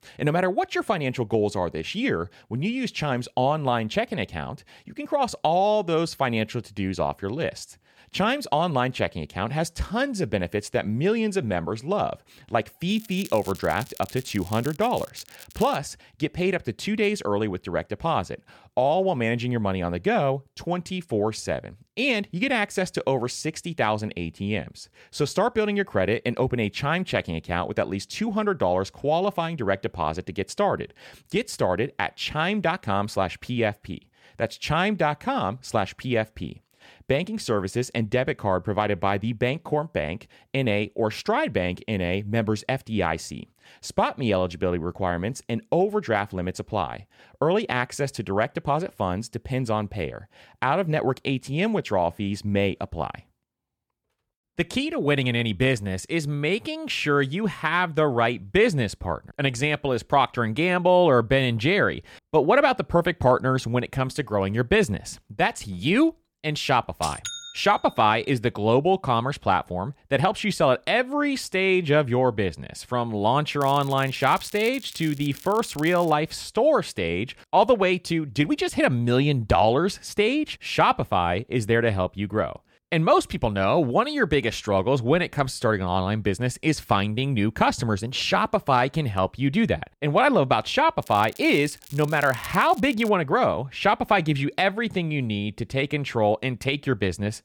And no matter what your financial goals are this year, when you use Chime's online checking account, you can cross all those financial to dos off your list. Chime's online checking account has tons of benefits that millions of members love, like fee fee overdraft up to $200. Plus, get paid up to two days early with direct deposit, all while managing your money on the go 24 7. And you get access to over 60,000 ATMs. So start building your credit and open a Chime checking account with at least $200 qualifying direct deposit to get started. Get started at chime.com slash PFP. That's chime.com slash PFP. Banking services and debit card provided by the Bancorp Bank NA or Stride Bank NA members FDIC. SpotMe eligibility requirements and overdraft limits apply. Early access to direct deposit funds depends on payer. Out-of-network ATM withdrawal fees may apply. The key to winning in any business is making sure you have the right business partner. An example is Procter and Gamble or Ben and Jerry. But what about the perfect partners when it comes to growing your business? That's you. And Shopify. Shopify is the global commerce platform that helps you sell at every stage of your business from launch your online shop stage to the first real life store stage, all the way to did we just hit a million dollars stage? Shopify is there to help you grow. And most people know one of your biggest struggles when it comes to starting an online business is finding new customers, and Shopify can help you do that. And what I love about Shopify is no matter how big you want to grow, Shopify gives you everything you need to take control and take your business